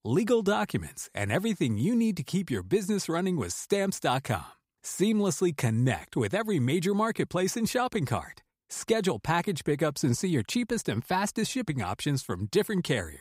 legal documents, and everything you need to keep your business running with Stamps.com seamlessly connect with every major marketplace and shopping cart. Schedule package pickups and see your cheapest and fastest shipping options from different